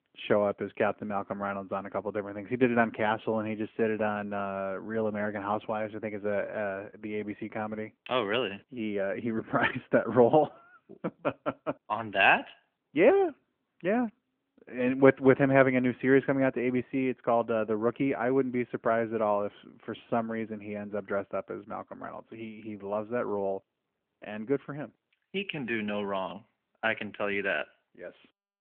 show up as Captain Malcolm Reynolds on a couple of different things. He did it on Castle, and he just did it on uh Real American Housewives, I think, is a uh the ABC comedy. Oh, really? He uh he reprised that role on that? Yeah, yeah. And with with him having a new series coming out to ABC, it's called uh, The Rookie. I wouldn't be surprised at all if, for some reason, he ends up dressed up as Malcolm Reynolds. He he loves that role. And good for him. He can do no wrong. I can tell you that. Yes.